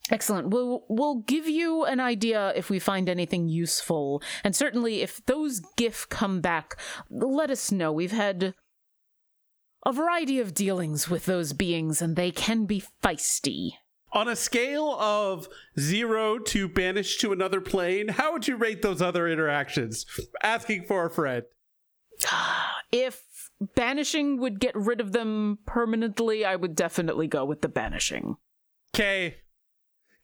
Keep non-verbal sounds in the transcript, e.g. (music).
Excellent. We'll, we'll give you an idea if we find anything useful. And certainly if those gif come back, let us know. We've had... A variety of dealings with those beings and they can be feisty. On a scale of zero to banish to another plane, how would you rate those other interactions? Asking for a friend. (sighs) if banishing would get rid of them permanently, I would definitely go with the banishing. Okay.